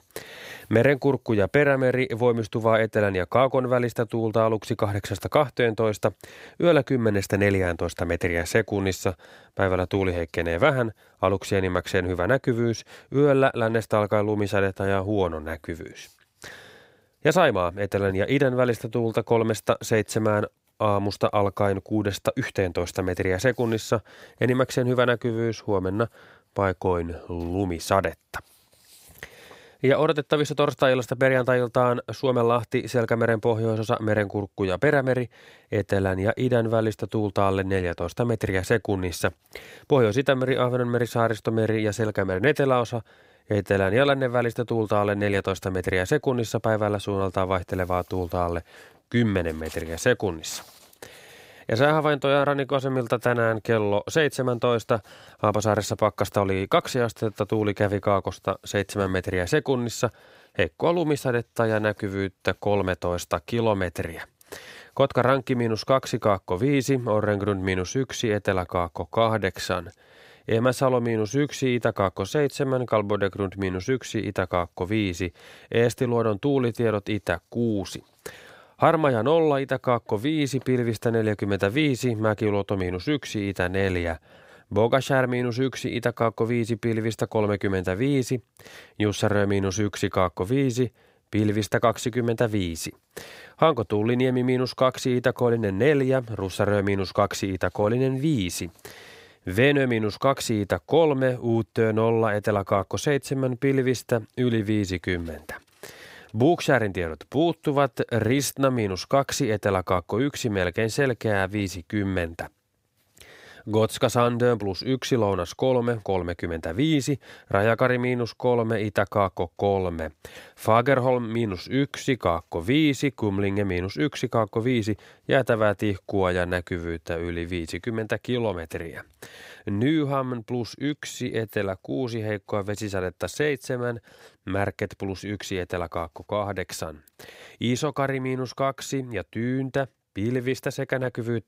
Merenkurkku ja perämeri voimistuvaa etelän ja kaakon välistä tuulta aluksi 8.12 12 yöllä 10-14 metriä sekunnissa. Päivällä tuuli heikkenee vähän, aluksi enimmäkseen hyvä näkyvyys, yöllä lännestä alkaen lumisadetta ja huono näkyvyys. Ja Saimaa, etelän ja idän välistä tuulta 3-7 aamusta alkaen 6-11 metriä sekunnissa. Enimmäkseen hyvä näkyvyys. huomenna paikoin lumisadetta. Ja odotettavissa torstai-illasta perjantai Suomen Lahti, Selkämeren pohjoisosa, merenkurkku ja perämeri, etelän ja idän välistä tuulta alle 14 metriä sekunnissa. Pohjois-Itämeri, Ahvenanmeri, Saaristomeri ja Selkämeren eteläosa, etelän ja lännen välistä tuulta alle 14 metriä sekunnissa, päivällä suunnaltaan vaihtelevaa tuulta alle 10 metriä sekunnissa. Ja säähavaintoja rannikoasemilta tänään kello 17. Aapasaaressa pakkasta oli kaksi astetta, tuuli kävi kaakosta 7 metriä sekunnissa. Heikkoa lumisadetta ja näkyvyyttä 13 kilometriä. Kotka rankki miinus 2 kaakko viisi, Orrengrund miinus 1 etelä kaakko kahdeksan. Emäsalo miinus yksi, itä kaakko seitsemän, Kalbodegrund miinus yksi, itä kaakko viisi. Eestiluodon tuulitiedot itä 6. Harmaja 0, Itä-Kaakko 5, Pilvistä 45, Mäkiuloto miinus 1, Itä 4. Bogashar miinus 1, Itä-Kaakko 5, Pilvistä 35, Jussarö miinus 1, Kaakko 5, Pilvistä 25. Hanko Tulliniemi miinus 2, Itä-Koolinen 4, Russarö miinus 2, Itä-Koolinen 5. Venö miinus 2, Itä-3, Uuttöö 0, Etelä-Kaakko 7, Pilvistä yli 50. Buxaarin tiedot puuttuvat, ristna-2, etelä-kaakko-1, melkein selkeää 50. Gotska Sandön plus 1, lounas 3, 35, Rajakari miinus 3, Itäkaakko 3, Fagerholm miinus 1, Kaakko 5, Kumlinge miinus 1, Kaakko 5, jäätävää tihkua ja näkyvyyttä yli 50 kilometriä. Nyhamn plus 1, Etelä 6, heikkoa vesisadetta 7, Märket plus 1, Etelä 8, Isokari miinus 2 ja Tyyntä Pilvistä sekä